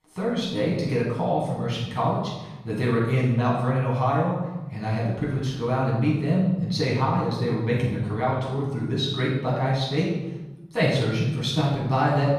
Thursday to get a call from Urshan College that they were in Mount Vernon, Ohio. And I had the privilege to go out and meet them and say hi as they were making their corral tour through this great Buckeye State. Thanks, Urshan, for stopping by. That